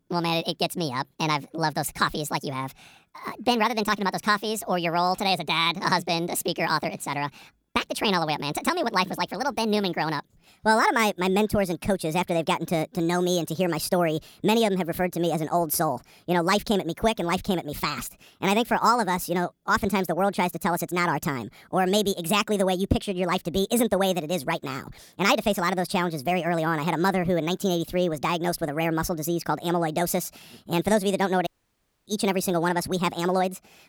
Well, man, it, it gets me up. And I've loved those coffees like you have. Uh, ben rather than talking about those coffees or your role today as a dad, a husband, a speaker, author, etc. back the train all the way up man. T- tell me what life was like for little Ben Newman growing up. Well, a lot of my my mentors and coaches after they've gotten to to know me and to hear my story, many of them have referred to me as an old soul. You know, life came at me quick and life came at me fast. And I think for all of us, you know, Oftentimes, the world tries to tell us it's not our time, or maybe exactly the way you pictured your life to be isn't the way that it is right now. And I had to face a lot of those challenges very early on. I had a mother who, in 1983, was diagnosed with a rare muscle disease called amyloidosis. And for those of you that don't know what each and every single one of us, we have amyloids